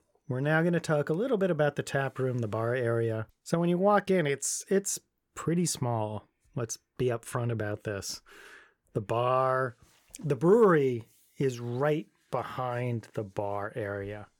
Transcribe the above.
We're now going to talk a little bit about the tap room, the bar area. So when you walk in, it's it's pretty small. Let's be upfront about this. The bar, the brewery is right behind the bar area.